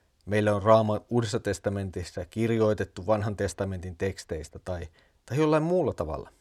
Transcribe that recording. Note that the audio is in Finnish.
Meillä on Raama uudessa testamentissa kirjoitettu vanhan testamentin teksteistä tai, tai jollain muulla tavalla.